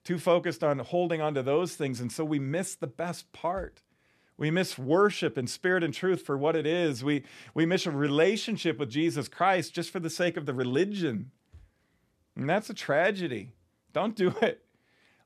too focused on holding on to those things, and so we miss the best part. We miss worship and spirit and truth for what it is. We, we miss a relationship with Jesus Christ just for the sake of the religion. And that's a tragedy. Don't do it.